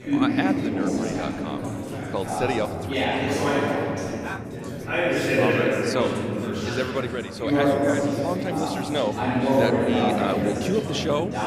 at thenerdparty.com called Steady Alpha 3. All right, so is everybody ready so as you guys longtime listeners know that we uh, will queue up the show